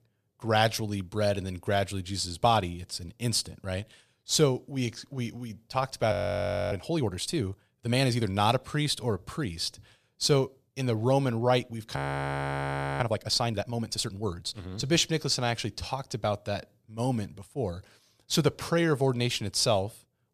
gradually bread and then gradually jesus' body it's an instant right so we, we we talked about in holy orders too the man is either not a priest or a priest so in the Roman Rite, we've kind of like assigned that moment to certain words. Mm-hmm. So, Bishop Nicholas and I actually talked about that moment before. So, the prayer of ordination itself